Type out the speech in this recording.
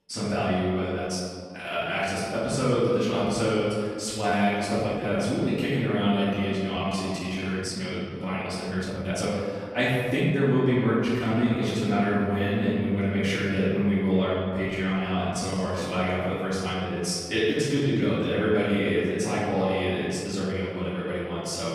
some value whether that's uh, access to episodes, additional episodes, swag, stuff like that. So we've been kicking around ideas, you know, obviously t-shirts, you know, vinyl stickers, stuff like that. So I think there will be merch coming. It's just a matter of when and we want to make sure that when we roll our Patreon out and some of our swag out for the first time that it's it, it's good to go, that everybody is it's high quality, it's deserving of what everybody wants. So